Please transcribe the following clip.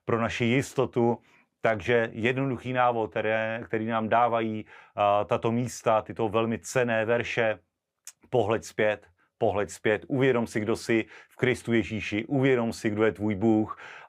pro naši jistotu. Takže jednoduchý návod, který nám dávají tato místa, tyto velmi cené verše, pohled zpět pohled zpět, uvědom si, kdo jsi v Kristu Ježíši, uvědom si, kdo je tvůj Bůh